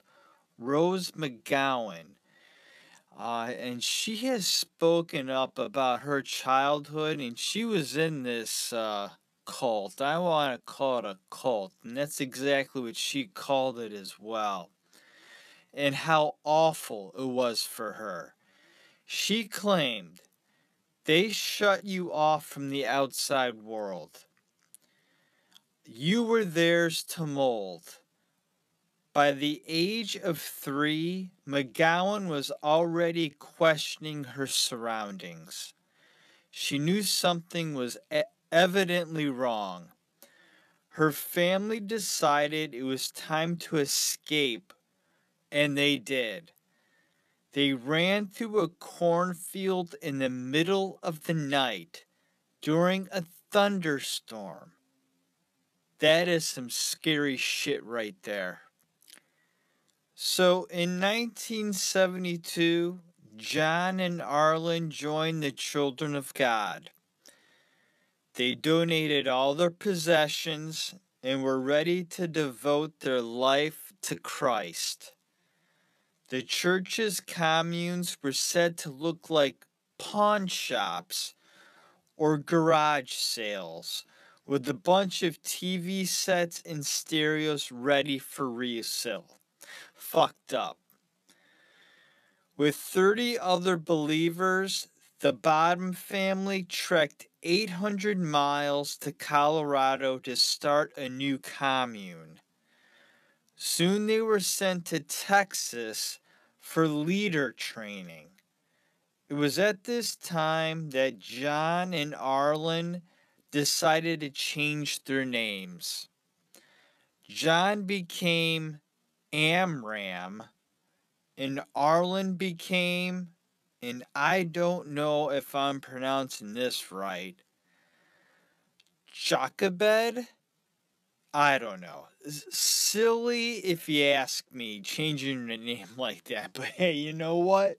rose mcgowan uh, and she has spoken up about her childhood and she was in this uh, cult i want to call it a cult and that's exactly what she called it as well and how awful it was for her she claimed they shut you off from the outside world you were theirs to mold by the age of three mcgowan was already questioning her surroundings she knew something was evidently wrong her family decided it was time to escape and they did they ran through a cornfield in the middle of the night during a thunderstorm. that is some scary shit right there so in 1972 john and arlene joined the children of god. They donated all their possessions and were ready to devote their life to Christ. The church's communes were said to look like pawn shops or garage sales with a bunch of TV sets and stereos ready for resale. Fucked up. With 30 other believers, the Bottom family trekked 800 miles to Colorado to start a new commune. Soon they were sent to Texas for leader training. It was at this time that John and Arlen decided to change their names. John became Amram, and Arlen became, and I don't know if I'm pronouncing this right, Jacobed, I don't know. It's silly if you ask me, changing a name like that, but hey, you know what?